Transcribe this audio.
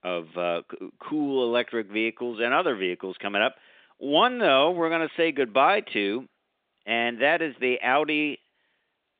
of uh, cool electric vehicles and other vehicles coming up. One though we're going to say goodbye to, and that is the Audi uh,